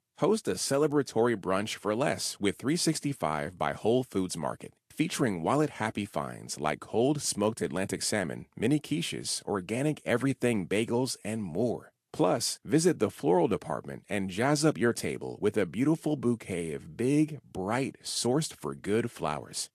host a celebratory brunch for less with 365 by Whole Foods Market featuring wallet happy finds like cold smoked Atlantic salmon, mini quiches, organic everything bagels and more. Plus, visit the floral department and jazz up your table with a beautiful bouquet of big, bright, sourced for good flowers.